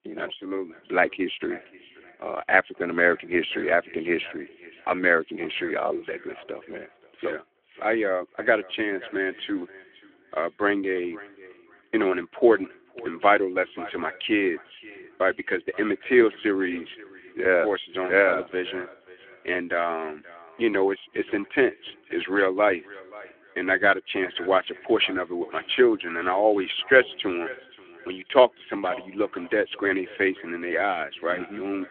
you know absolutely black history uh, African American history, African history, American history, all of that good stuff, man. So yeah. I uh, I got a chance, man, to uh, bring a you know an important and vital lesson to my kids, right? Because the Emmett Till series, yeah, of course is on yeah. television, and um, you know, it's it's intense, it's real life, and I got a chance to watch a portion of it with my children, and I always stress to them. When you talk to somebody, you look them dead square in their face and in their eyes, right? Mm-hmm. You,